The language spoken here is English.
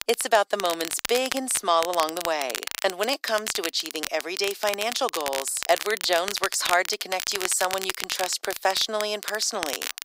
It's about the moments big and small along the way. And when it comes to achieving everyday financial goals, Edward Jones works hard to connect you with someone you can trust professionally and personally.